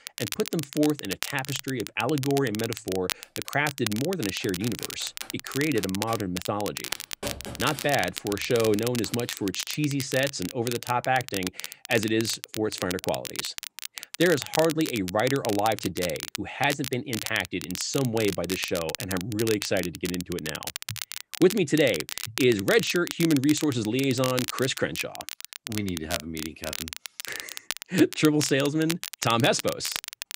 and put them forth in a tapestry of allegory and metaphor that crafted more than a shared universe. It created a modern mythology not bad for a show known as much for its cheesy sets and over the top acting as it is for its finer qualities there is hardly a writer alive today who hasn't been impacted in some way by this show and i'm really excited to get into it now with me today is red shirt human resources liaison chris crenshaw we need to have a meeting captain triple salesman tom hespos